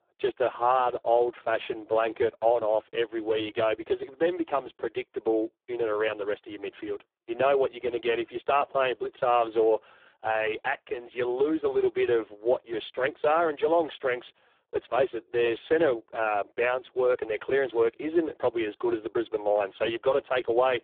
Just a hard, old-fashioned blanket on/off everywhere you go, because it then becomes predictable in and around the rest of your midfield. You know what you're going to get if you start playing blitz or a Atkins. You lose a little bit of what your strengths are. And Geelong's strengths, let's face it, their centre uh, bounce work and their clearance work isn't probably as good as the Brisbane line. So you've got to take away